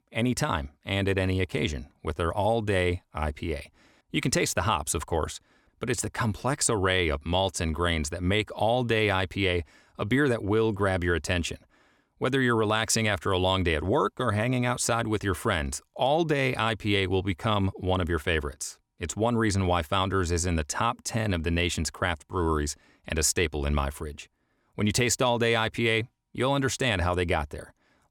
anytime and at any occasion with their all day IPA. You can taste the hops, of course. But it's the complex array of malts and grains that make all day IPA a beer that will grab your attention. Whether you're relaxing after a long day at work or hanging outside with your friends, all day IPA will become one of your favorites. It's one reason why Founders is in the top 10 of the nation's craft breweries and a staple in my fridge. When you taste all day IPA, you'll understand how they got there.